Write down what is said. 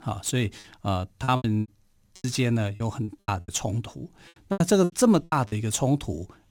啊，所以呃，他们之间呢有很大的冲突。那这个这么大的一个冲突